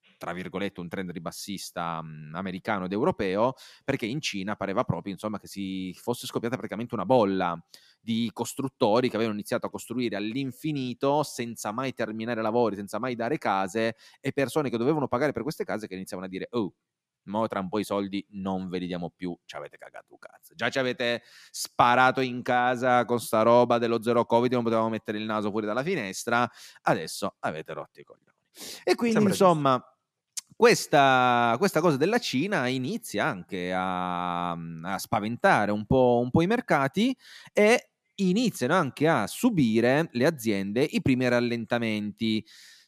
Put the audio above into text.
tra virgolette un trend ribassista americano ed europeo perché in Cina pareva proprio insomma, che si fosse scoppiata praticamente una bolla di costruttori che avevano iniziato a costruire all'infinito senza mai terminare lavori, senza mai dare case e persone che dovevano pagare per queste case che iniziavano a dire oh ma no, tra un po' i soldi non ve li diamo più, ci avete cagato un cazzo, già ci avete sparato in casa con sta roba dello zero covid, non potevamo mettere il naso fuori dalla finestra, adesso avete rotto i coglioni. E quindi Sembra insomma questa, questa cosa della Cina inizia anche a, a spaventare un po', un po' i mercati e iniziano anche a subire le aziende i primi rallentamenti.